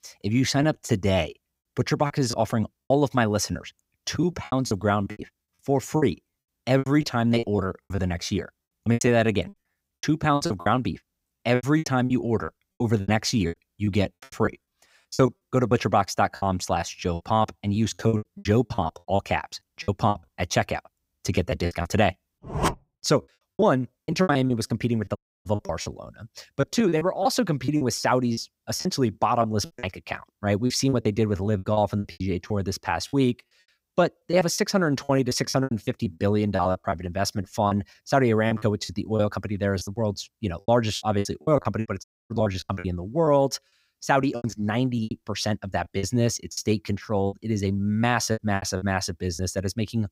if you sign up today, ButcherBox is offering all of my listeners two pounds of ground beef for free every time they order over the next year. Let me say that again two pounds of ground beef every time you order over the next year, you get for free so go to butcherbox.com slash joe pomp and use code joe all caps joe pomp at checkout to get that discount today so one inter miami was competing with the love of barcelona but two they were also competing with saudi's essentially bottomless bank account right we've seen what they did with live golf and the pga tour this past week but they have a 620 to $650 billion private investment fund saudi aramco which is the oil company there is the world's you know largest obviously oil company but it's third largest company in the world Saudi owns ninety eight percent of that business. It's state controlled. It is a massive, massive, massive business that is making